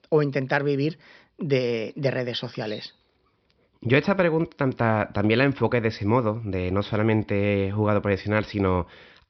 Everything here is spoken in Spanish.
o intentar vivir de, de redes sociales. Yo esta pregunta también la enfoqué de ese modo, de no solamente jugado profesional, sino